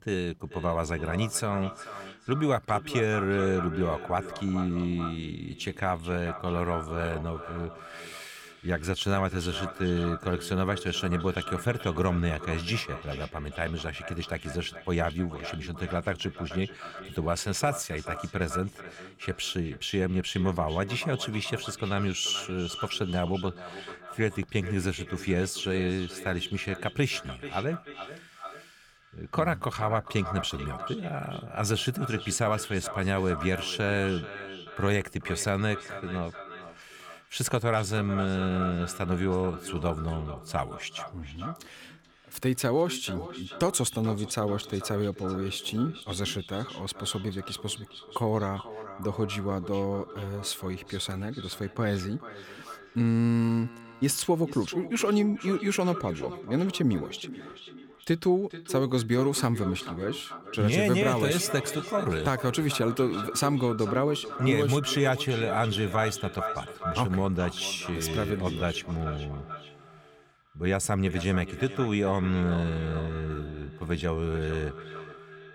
kupowała za granicą, lubiła papier, lubiła okładki ciekawe, kolorowe. No. Jak zaczynała te zeszyty kolekcjonować, to jeszcze nie było takiej oferty ogromnej jaka jest dzisiaj, prawda? Pamiętajmy, że jak się kiedyś taki zeszyt pojawił w 80-tych latach czy później, to to była sensacja i taki prezent się przy, przyjemnie przyjmowała. dzisiaj oczywiście wszystko nam już spowszedniało, bo tyle tych pięknych zeszytów jest, że staliśmy się kapryśni, ale Kora hmm. kochała piękne przedmioty, a, a zeszyty, w których pisała swoje wspaniałe wiersze, projekty piosenek, no wszystko to razem y, stanowiło cudowną całość. W tej całości i to, co stanowi całość tej całej opowieści o zeszytach, o sposobie, w jaki sposób Kora dochodziła do y, swoich piosenek, do swojej poezji, y, jest słowo klucz. Już, ju, już ono padło, mianowicie miłość. Tytuł całego zbioru sam wymyśliłeś. Nie, nie, wybrałeś... to jest z tekstu Kory. Tak, oczywiście, ale to sam go dobrałeś? Nie, ułoży... mój przyjaciel Andrzej Weiss na to wpadł. Muszę okay. mu oddać, oddać mu... Bo ja sam nie wiedziałem, jaki tytuł i on e, powiedział e,